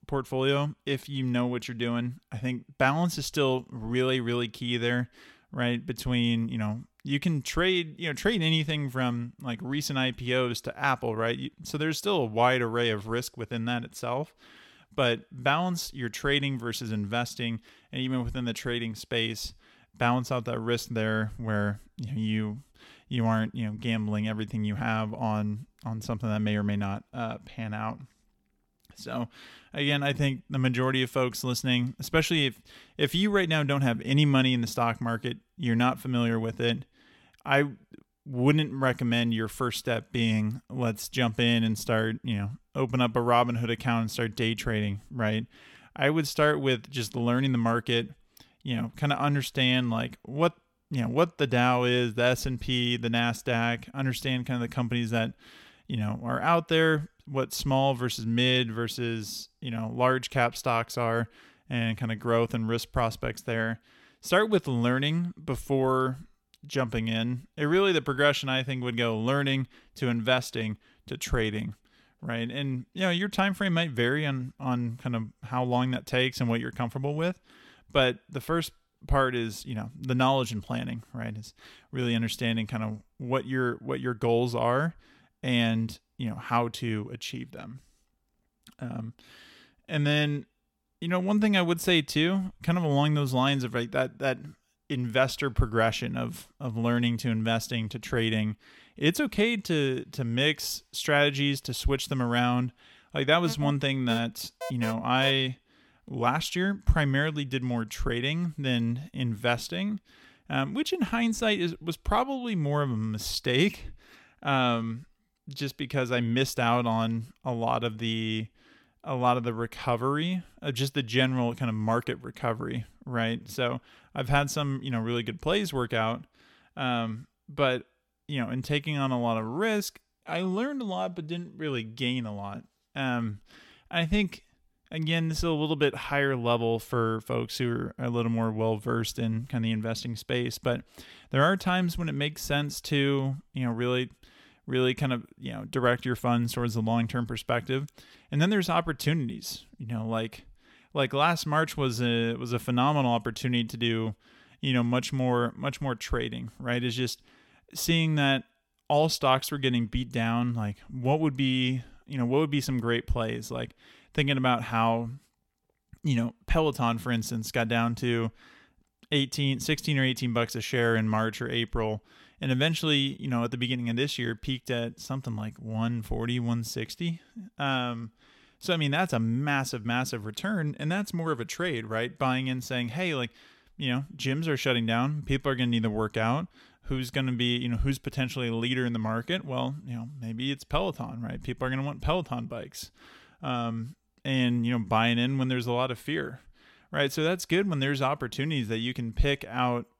portfolio if you know what you're doing. I think balance is still really really key there, right? Between, you know, you can trade, you know, trade anything from like recent IPOs to Apple, right? So there's still a wide array of risk within that itself. But balance your trading versus investing and even within the trading space Balance out that risk there, where you, know, you you aren't you know gambling everything you have on on something that may or may not uh, pan out. So, again, I think the majority of folks listening, especially if if you right now don't have any money in the stock market, you're not familiar with it. I wouldn't recommend your first step being let's jump in and start you know open up a Robinhood account and start day trading. Right? I would start with just learning the market you know kind of understand like what you know what the dow is the s&p the nasdaq understand kind of the companies that you know are out there what small versus mid versus you know large cap stocks are and kind of growth and risk prospects there start with learning before jumping in it really the progression i think would go learning to investing to trading right and you know your time frame might vary on on kind of how long that takes and what you're comfortable with but the first part is, you know, the knowledge and planning, right? Is really understanding kind of what your what your goals are, and you know how to achieve them. Um, and then, you know, one thing I would say too, kind of along those lines of like that that investor progression of of learning to investing to trading. It's okay to to mix strategies, to switch them around. Like that was one thing that you know I. Last year, primarily did more trading than investing, um, which in hindsight is was probably more of a mistake, um, just because I missed out on a lot of the a lot of the recovery uh, just the general kind of market recovery, right? So I've had some you know really good plays work out, um, but you know in taking on a lot of risk, I learned a lot but didn't really gain a lot. Um, I think. Again, this is a little bit higher level for folks who are a little more well versed in kind of the investing space, but there are times when it makes sense to, you know, really really kind of, you know, direct your funds towards the long term perspective. And then there's opportunities, you know, like like last March was a was a phenomenal opportunity to do, you know, much more much more trading, right? It's just seeing that all stocks were getting beat down, like what would be you know, what would be some great plays? Like thinking about how you know, peloton, for instance, got down to 18, 16 or 18 bucks a share in march or april, and eventually, you know, at the beginning of this year, peaked at something like 140, 160. Um, so, i mean, that's a massive, massive return, and that's more of a trade, right? buying in saying, hey, like, you know, gyms are shutting down, people are going to need to work out. who's going to be, you know, who's potentially a leader in the market? well, you know, maybe it's peloton, right? people are going to want peloton bikes. Um, and you know buying in when there's a lot of fear right so that's good when there's opportunities that you can pick out